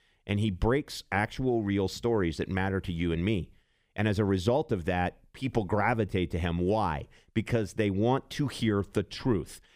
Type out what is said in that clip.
and he breaks actual real stories that matter to you and me. And as a result of that, people gravitate to him. Why? Because they want to hear the truth.